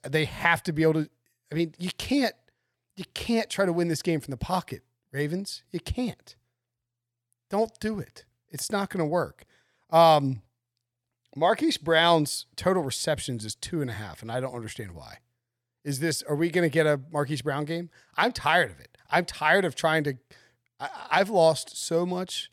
they have to be able to. I mean, you can't, you can't try to win this game from the pocket, Ravens. You can't. Don't do it. It's not going to work. Um, Marquise Brown's total receptions is two and a half, and I don't understand why. Is this, are we going to get a Marquise Brown game? I'm tired of it. I'm tired of trying to, I, I've lost so much